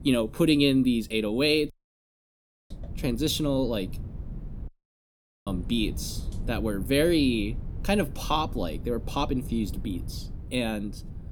you know putting in these transitional like um beats that were very kind of pop like they were pop infused beats and